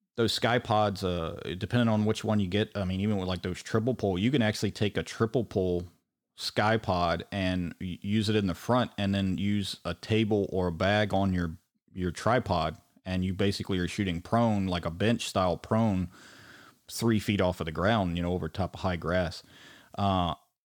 those sky pods, uh, depending on which one you get. I mean, even with like those triple pole, you can actually take a triple pole sky pod and use it in the front and then use a table or a bag on your, your tripod. And you basically are shooting prone like a bench style prone three feet off of the ground, you know, over top of high grass. Uh,